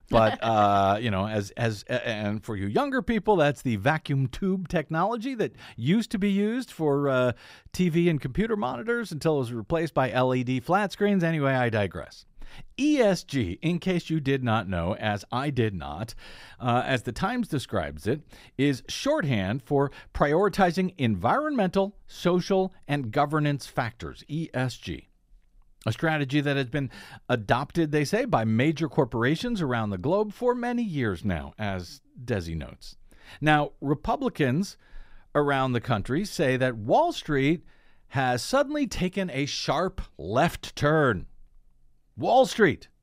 But, uh, you know, as, as, and for you younger people, that's the vacuum tube technology that used to be used for uh, TV and computer monitors until it was replaced by LED flat screens. Anyway, I digress. ESG, in case you did not know, as I did not, uh, as the Times describes it, is shorthand for prioritizing environmental, social, and governance factors, ESG. A strategy that has been adopted, they say, by major corporations around the globe for many years now, as Desi notes. Now, Republicans around the country say that Wall Street has suddenly taken a sharp left turn. Wall Street!